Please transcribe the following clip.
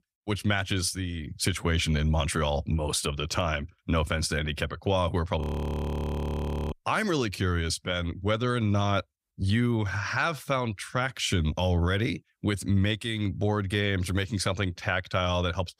which matches the situation in Montreal most of the time. No offense to Andy Québécois, who are probably I'm really curious, Ben, whether or not you have found traction already with making board games or making something tactile that helps